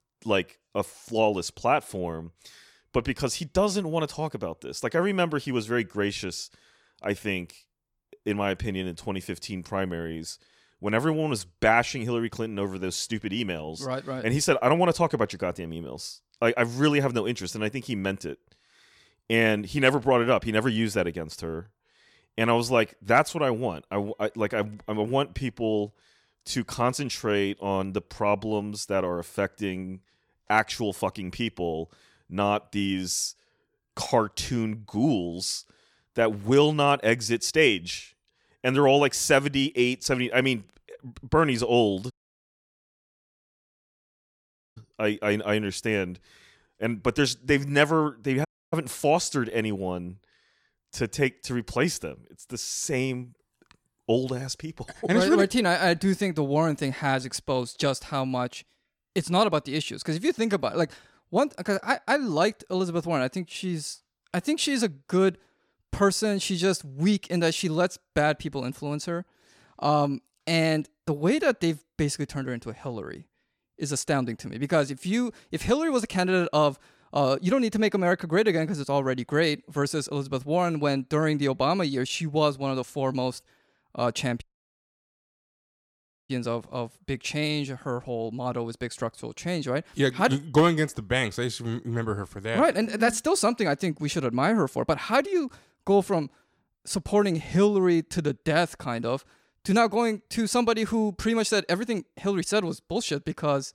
like a flawless platform, but because he doesn't want to talk about this. Like I remember he was very gracious. I think in my opinion in 2015 primaries when everyone was bashing Hillary Clinton over those stupid emails right, right. and he said I don't want to talk about your goddamn emails I, I really have no interest and I think he meant it and he never brought it up he never used that against her and I was like that's what I want I, I like I, I want people to concentrate on the problems that are affecting actual fucking people not these cartoon ghouls that will not exit stage and they're all like 78 70 i mean bernie's old I, I i understand and but there's they've never they haven't fostered anyone to take to replace them it's the same old ass people and right, really, martina I, I do think the warren thing has exposed just how much it's not about the issues because if you think about it, like one because i i liked elizabeth warren i think she's i think she's a good person she's just weak in that she lets bad people influence her um, and the way that they've basically turned her into a hillary is astounding to me because if you if hillary was a candidate of uh, you don't need to make america great again because it's already great versus elizabeth warren when during the obama year she was one of the foremost uh, champions of of big change her whole motto was big structural change right yeah how g- do you- going against the banks i just remember her for that right and that's still something i think we should admire her for but how do you go from Supporting Hillary to the death, kind of, to not going to somebody who pretty much said everything Hillary said was bullshit because